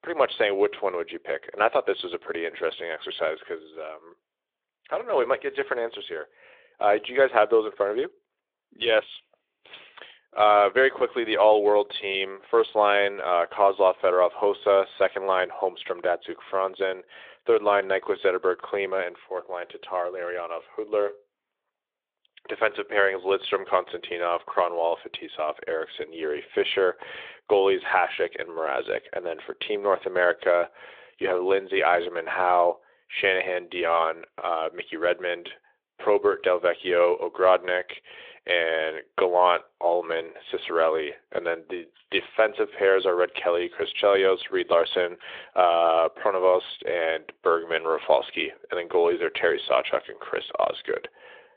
much saying which one would you pick. And I thought this was a pretty interesting exercise because um, I don't know we might get different answers here. Uh, do you guys have those in front of you? Yes. Uh, very quickly, the all world team. First line, uh, Kozlov, Fedorov, Hosa. Second line, Holmstrom, Datsuk, Franzen. Third line, Nyquist, Zetterberg, Klima. And fourth line, Tatar, Laryanov, Hudler. Defensive pairings, Lidstrom, Konstantinov, Kronwall, Fatisov, Eriksson, Yuri, Fischer. Goalies, Hashik, and Morazik. And then for Team North America, you have Lindsay, Eiserman, Howe, Shanahan, Dion, uh, Mickey Redmond. Probert Delvecchio, Ogrodnik, and Gallant, Allman, Cicarelli. And then the defensive pairs are Red Kelly, Chris Chelios, Reed Larson, uh, Pronovost, and Bergman, Rafalski. And then goalies are Terry Sachuk and Chris Osgood.